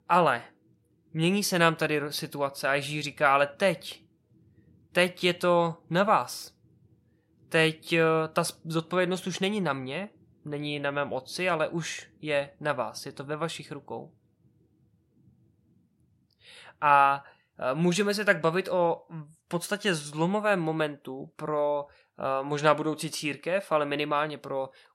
Ale. Mění se nám tady situace a Ježíš říká: Ale teď, teď je to na vás. Teď ta zodpovědnost už není na mě, není na mém otci, ale už je na vás, je to ve vašich rukou. A můžeme se tak bavit o v podstatě zlomovém momentu pro možná budoucí církev, ale minimálně pro